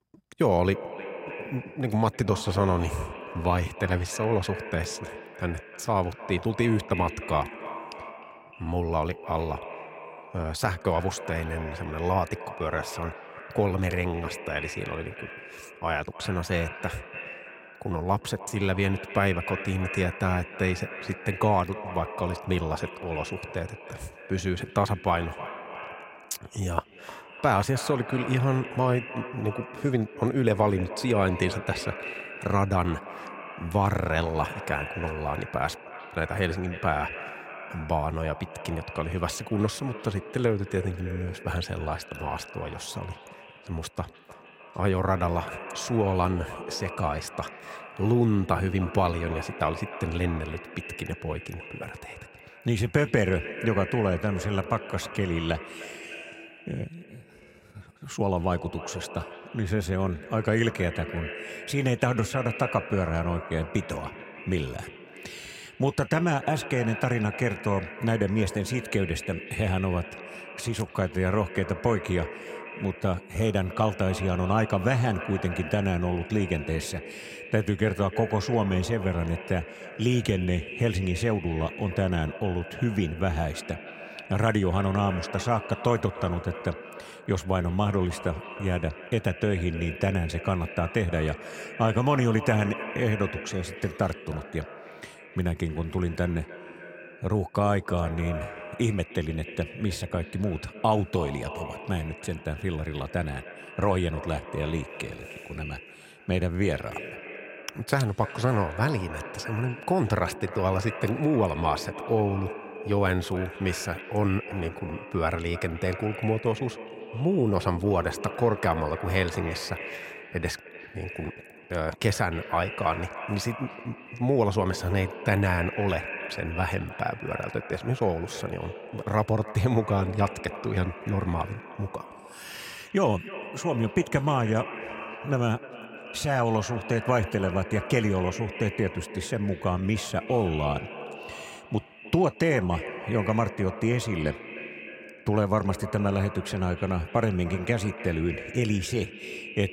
joo oli niin kuin Matti tuossa sanoi niin vaihtelevissa olosuhteissa tänne saavuttiin, tultiin yhtä matkaa, mulla oli alla ö, sähköavusteinen semmoinen laatikkopyörässä on kolme rengasta eli siinä oli niin kuin ajatuksena se että kun on lapset sillä vienyt päivä kotiin, niin tietää, että ei se sitten kaadu, vaikka olisi millaiset olosuhteet, että pysyy se tasapaino. Ja pääasiassa se oli kyllä ihan, niin kuin hyvin on Yle valinnut sijaintiinsa tässä radan varrella ikään kuin ollaan, niin pääsi näitä Helsingin baanoja pitkin, jotka oli hyvässä kunnossa, mutta sitten löytyi tietenkin myös vähän sellaista maastoa, jossa oli semmoista ajoradalla suolan sekaista lunta hyvin paljon ja sitä oli sitten lennellyt pitkin ja poikin pyöräteitäkin. Niin se pöperö, joka tulee tämmöisellä pakkaskelillä suolan vaikutuksesta, niin se, se on aika ilkeätä, kun siinä ei tahdo saada takapyörään oikein pitoa millään. Mutta tämä äskeinen tarina kertoo näiden miesten sitkeydestä. Hehän ovat sisukkaita ja rohkeita poikia mutta heidän kaltaisiaan on aika vähän kuitenkin tänään ollut liikenteessä. Täytyy kertoa koko Suomeen sen verran, että liikenne Helsingin seudulla on tänään ollut hyvin vähäistä. Radiohan on aamusta saakka toitottanut, että jos vain on mahdollista jäädä etätöihin, niin tänään se kannattaa tehdä. ja Aika moni oli tähän ehdotukseen sitten tarttunut, ja minäkin kun tulin tänne ruuhka-aikaan, niin ihmettelin, että missä kaikki muut autoilijat ovat. Mä en nyt sentään fillarilla tänään rohjenut lähteä liikkeelle, niin kuin nämä meidän vieraamme. Mutta sähän on pakko sanoa väliin, että semmoinen kontrasti tuolla sitten muualla maassa, että Oulu, Joensuu, missä on niin kuin pyöräliikenteen kulkumuotoisuus muun osan vuodesta korkeammalla kuin Helsingissä edes niin kuin kesän aikaan, niin, niin sit muualla Suomessa ei tänään ole sen vähempää pyörältä. Että esimerkiksi Oulussa niin on raporttien mukaan jatkettu ihan normaalin mukaan. Joo, Suomi on pitkä maa ja nämä sääolosuhteet vaihtelevat ja keliolosuhteet tietysti sen mukaan, missä ollaan. Mutta tuo teema, jonka Martti otti esille, tulee varmasti tämän lähetyksen aikana paremminkin käsittelyyn, eli se,